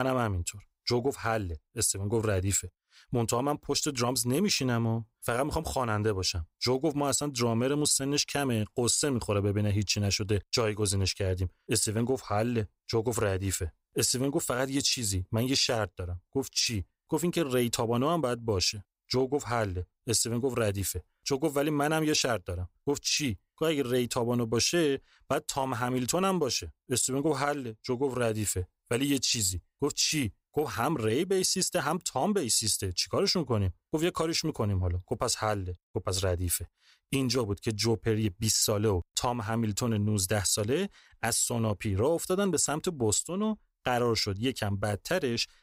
همینطور جو گفت حله استیون گفت ردیفه منتها تا من پشت درامز نمیشینم و فقط میخوام خواننده باشم جو گفت ما اصلا درامرمون سنش کمه قصه میخوره ببینه هیچی نشده جایگزینش کردیم استیون گفت حل جو گفت ردیفه استیون گفت فقط یه چیزی من یه شرط دارم گفت چی گفت اینکه ریتابانو هم باید باشه جو گفت حل استیون گفت ردیفه جو گفت ولی منم یه شرط دارم گفت چی گف اگه ریتابانو باشه بعد تام همیلتون هم باشه استیون گفت حل جو گفت ردیفه ولی یه چیزی گفت چی گفت هم ری بیسیسته هم تام بیسیسته چی کارشون کنیم گفت یه کاریش میکنیم حالا گفت پس حله گفت پس ردیفه اینجا بود که جوپری 20 ساله و تام همیلتون 19 ساله از سوناپی را افتادن به سمت بوستون و قرار شد یکم بدترش